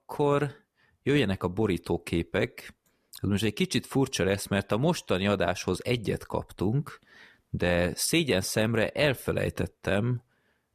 jöjjenek a borítóképek. Ez most egy kicsit furcsa lesz, mert a mostani adáshoz egyet kaptunk, de szégyen szemre elfelejtettem